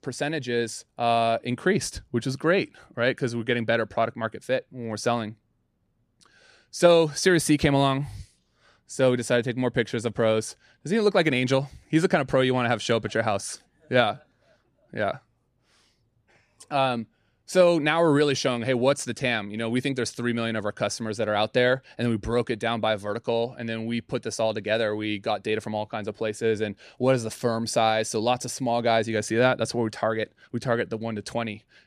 percentages, uh, increased, which is great, right? Cause we're getting better product market fit when we're selling. So series C came along. So we decided to take more pictures of pros. Does he look like an angel? He's the kind of pro you want to have show up at your house. Yeah. Yeah. Um, so now we're really showing hey what's the tam you know we think there's 3 million of our customers that are out there and then we broke it down by vertical and then we put this all together we got data from all kinds of places and what is the firm size so lots of small guys you guys see that that's where we target we target the 1 to 20